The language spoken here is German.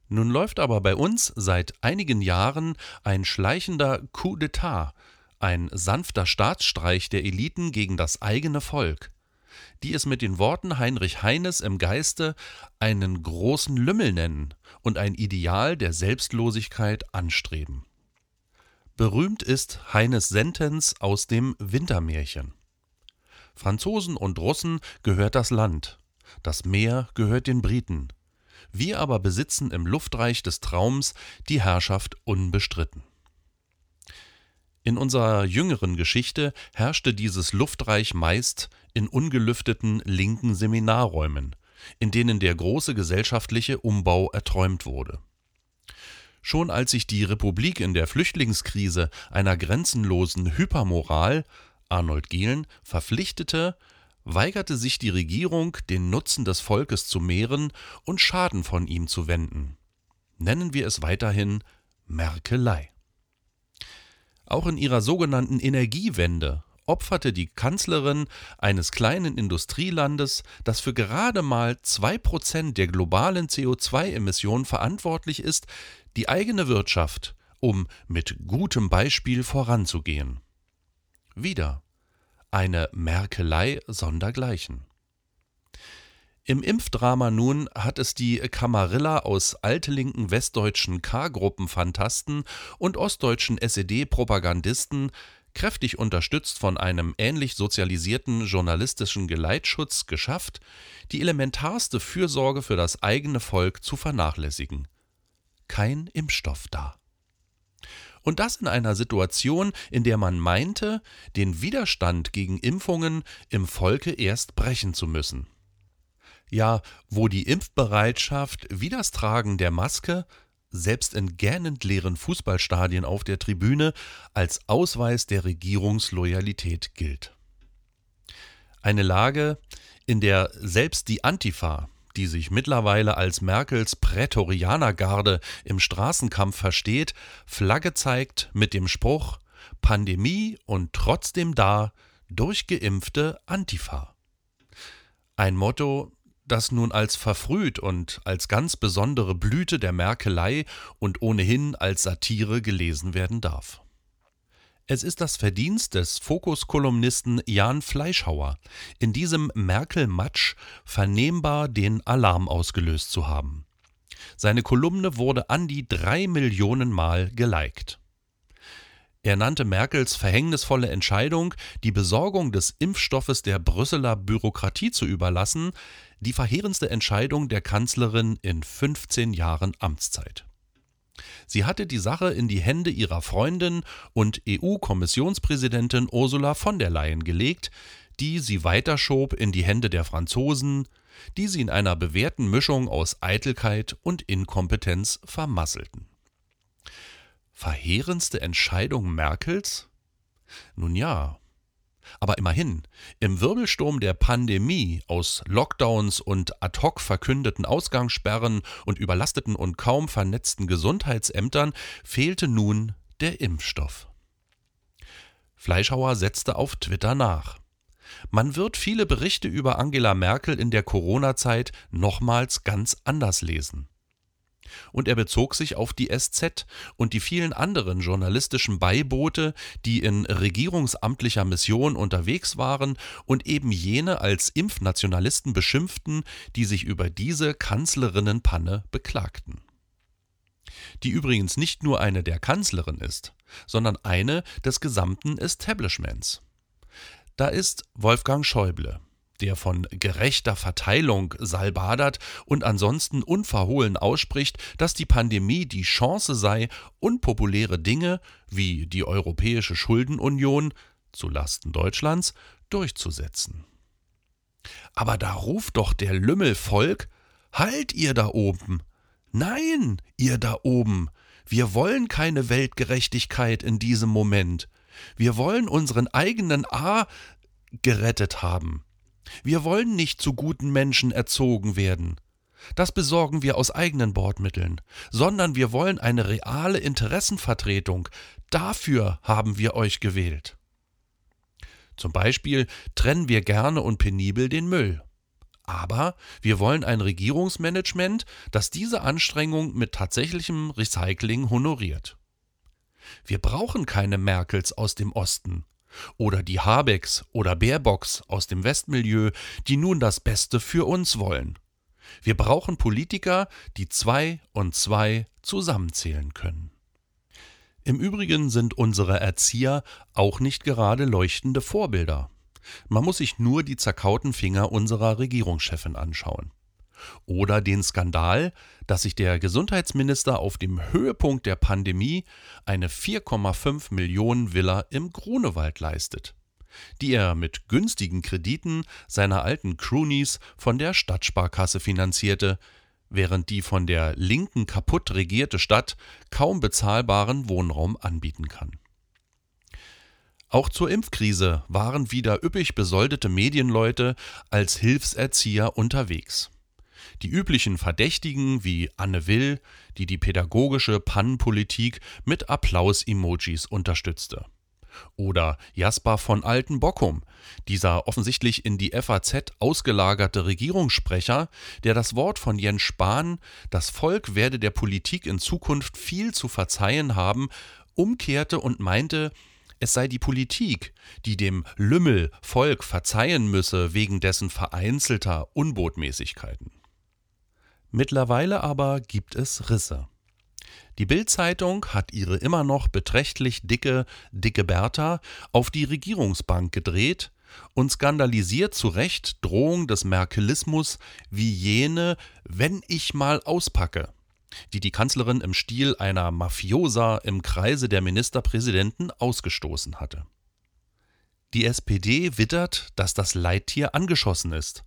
Nun läuft aber bei uns seit einigen Jahren ein schleichender Coup d'etat, ein sanfter Staatsstreich der Eliten gegen das eigene Volk, die es mit den Worten Heinrich Heines im Geiste einen großen Lümmel nennen und ein Ideal der Selbstlosigkeit anstreben. Berühmt ist Heines Sentenz aus dem Wintermärchen: Franzosen und Russen gehört das Land das Meer gehört den Briten. Wir aber besitzen im Luftreich des Traums die Herrschaft unbestritten. In unserer jüngeren Geschichte herrschte dieses Luftreich meist in ungelüfteten linken Seminarräumen, in denen der große gesellschaftliche Umbau erträumt wurde. Schon als sich die Republik in der Flüchtlingskrise einer grenzenlosen Hypermoral Arnold Gielen verpflichtete, Weigerte sich die Regierung, den Nutzen des Volkes zu mehren und Schaden von ihm zu wenden? Nennen wir es weiterhin Merkelei. Auch in ihrer sogenannten Energiewende opferte die Kanzlerin eines kleinen Industrielandes, das für gerade mal 2% der globalen CO2-Emissionen verantwortlich ist, die eigene Wirtschaft, um mit gutem Beispiel voranzugehen. Wieder. Eine Merkelei sondergleichen. Im Impfdrama nun hat es die Kamarilla aus altelinken westdeutschen K-Gruppenfantasten und ostdeutschen SED-Propagandisten, kräftig unterstützt von einem ähnlich sozialisierten journalistischen Geleitschutz, geschafft, die elementarste Fürsorge für das eigene Volk zu vernachlässigen. Kein Impfstoff da. Und das in einer Situation, in der man meinte, den Widerstand gegen Impfungen im Volke erst brechen zu müssen. Ja, wo die Impfbereitschaft wie das Tragen der Maske, selbst in gähnend leeren Fußballstadien auf der Tribüne, als Ausweis der Regierungsloyalität gilt. Eine Lage, in der selbst die Antifa, die sich mittlerweile als Merkels Prätorianergarde im Straßenkampf versteht, Flagge zeigt mit dem Spruch Pandemie und trotzdem da durchgeimpfte Antifa. Ein Motto, das nun als verfrüht und als ganz besondere Blüte der Merkelei und ohnehin als Satire gelesen werden darf. Es ist das Verdienst des fokus Jan Fleischhauer, in diesem Merkel-Matsch vernehmbar den Alarm ausgelöst zu haben. Seine Kolumne wurde an die drei Millionen Mal geliked. Er nannte Merkels verhängnisvolle Entscheidung, die Besorgung des Impfstoffes der Brüsseler Bürokratie zu überlassen, die verheerendste Entscheidung der Kanzlerin in 15 Jahren Amtszeit. Sie hatte die Sache in die Hände ihrer Freundin und EU Kommissionspräsidentin Ursula von der Leyen gelegt, die sie weiterschob in die Hände der Franzosen, die sie in einer bewährten Mischung aus Eitelkeit und Inkompetenz vermasselten. Verheerendste Entscheidung Merkels? Nun ja, aber immerhin, im Wirbelsturm der Pandemie, aus Lockdowns und ad hoc verkündeten Ausgangssperren und überlasteten und kaum vernetzten Gesundheitsämtern, fehlte nun der Impfstoff. Fleischhauer setzte auf Twitter nach Man wird viele Berichte über Angela Merkel in der Corona Zeit nochmals ganz anders lesen. Und er bezog sich auf die SZ und die vielen anderen journalistischen Beibote, die in regierungsamtlicher Mission unterwegs waren und eben jene als Impfnationalisten beschimpften, die sich über diese Kanzlerinnenpanne beklagten. Die übrigens nicht nur eine der Kanzlerin ist, sondern eine des gesamten Establishments. Da ist Wolfgang Schäuble. Der von gerechter Verteilung salbadert und ansonsten unverhohlen ausspricht, dass die Pandemie die Chance sei, unpopuläre Dinge wie die Europäische Schuldenunion zu Lasten Deutschlands durchzusetzen. Aber da ruft doch der Lümmelvolk: Halt ihr da oben! Nein, ihr da oben! Wir wollen keine Weltgerechtigkeit in diesem Moment. Wir wollen unseren eigenen A gerettet haben. Wir wollen nicht zu guten Menschen erzogen werden. Das besorgen wir aus eigenen Bordmitteln, sondern wir wollen eine reale Interessenvertretung. Dafür haben wir euch gewählt. Zum Beispiel trennen wir gerne und penibel den Müll. Aber wir wollen ein Regierungsmanagement, das diese Anstrengung mit tatsächlichem Recycling honoriert. Wir brauchen keine Merkels aus dem Osten, oder die Habex oder bärbocks aus dem westmilieu die nun das beste für uns wollen wir brauchen politiker die zwei und zwei zusammenzählen können im übrigen sind unsere erzieher auch nicht gerade leuchtende vorbilder man muss sich nur die zerkauten finger unserer regierungschefin anschauen oder den skandal, dass sich der gesundheitsminister auf dem höhepunkt der pandemie eine 4,5 millionen villa im grunewald leistet, die er mit günstigen krediten seiner alten cronies von der stadtsparkasse finanzierte, während die von der linken kaputt regierte stadt kaum bezahlbaren wohnraum anbieten kann. auch zur impfkrise waren wieder üppig besoldete medienleute als hilfserzieher unterwegs die üblichen verdächtigen wie Anne Will, die die pädagogische Pannenpolitik mit Applaus-Emojis unterstützte, oder Jasper von alten Bockum, dieser offensichtlich in die FAZ ausgelagerte Regierungssprecher, der das Wort von Jens Spahn, das Volk werde der Politik in Zukunft viel zu verzeihen haben, umkehrte und meinte es sei die Politik, die dem Lümmel-Volk verzeihen müsse, wegen dessen vereinzelter Unbotmäßigkeiten. Mittlerweile aber gibt es Risse. Die Bild-Zeitung hat ihre immer noch beträchtlich dicke, dicke Berta auf die Regierungsbank gedreht und skandalisiert zu Recht Drohungen des Merkelismus wie jene, wenn ich mal auspacke die die Kanzlerin im Stil einer Mafiosa im Kreise der Ministerpräsidenten ausgestoßen hatte. Die SPD wittert, dass das Leittier angeschossen ist